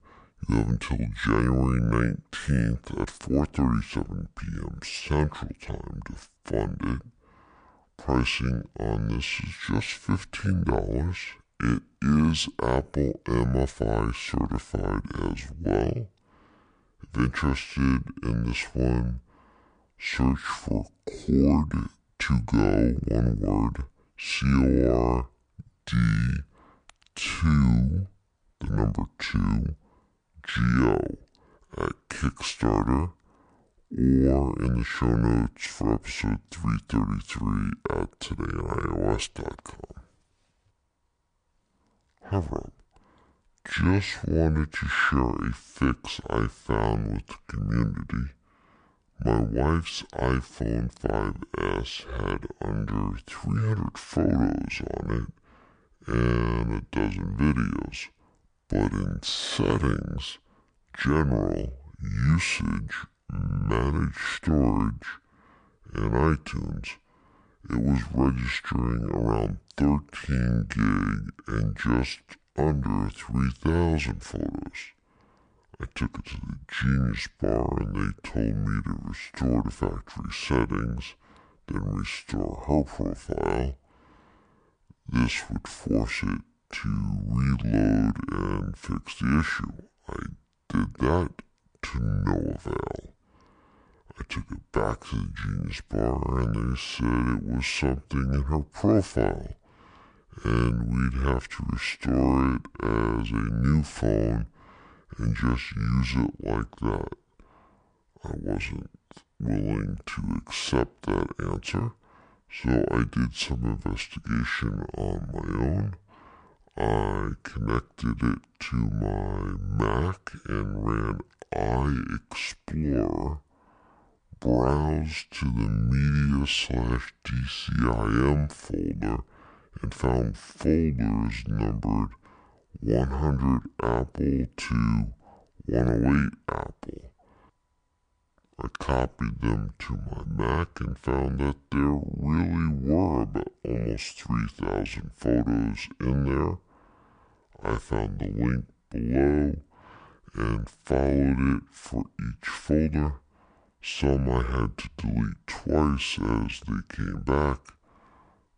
you have until January nineteenth at four thirty-seven p.m. Central Time to fund it. Pricing on this is just fifteen dollars. It is Apple MFI certified as well. If interested in this one, search for Cord 2 Go, one word, C O R D two, the number two, G O at Kickstarter or in the show notes for episode three thirty-three at todayinios.com. Hi, Rob. Just wanted to share a fix I found with the community. My wife's iPhone 5S had under 300 photos on it and a dozen videos, but in settings, general, usage, manage storage, and iTunes, it was registering around 13 gig and just under 3000 photos. I took it to the Genius Bar and they told me to restore to factory settings, then restore her profile. This would force it to reload and fix the issue. I did that to no avail. I took it back to the Genius Bar and they said it was something in her profile and we'd have to restore it as a new phone and just use it like that. I wasn't willing to accept that answer, so I did some investigation on my own. I connected it to my Mac and ran iExplorer, browsed to the media slash DCIM folder and found folders numbered 100 Apple to 108 Apple. I copied them to my Mac and found that there really were about almost 3,000 photos in there. I found the link below and followed it for each folder. Some I had to delete twice as they came back.